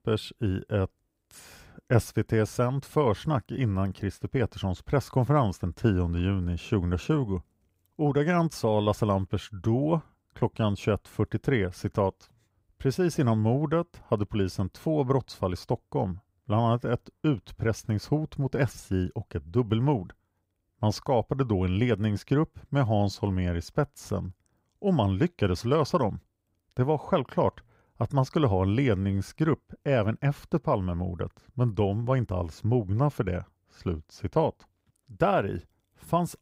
i ett SVT-sänt försnack innan Christer Peterssons presskonferens den 10 juni 2020. Ordagrant sa Lasse Lampers då klockan 21.43 citat Precis innan mordet hade polisen två brottsfall i Stockholm, bland annat ett utpressningshot mot SJ och ett dubbelmord. Man skapade då en ledningsgrupp med Hans Holmér i spetsen och man lyckades lösa dem. Det var självklart att man skulle ha en ledningsgrupp även efter Palmemordet, men de var inte alls mogna för det.” Däri fanns